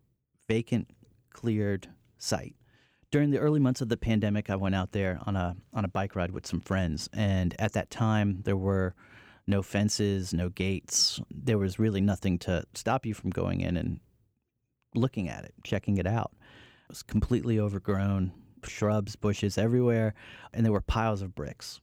vacant, cleared site. During the early months of the pandemic, I went out there on a, on a bike ride with some friends. And at that time, there were no fences, no gates. There was really nothing to stop you from going in and looking at it, checking it out. It was completely overgrown, shrubs, bushes everywhere. And there were piles of bricks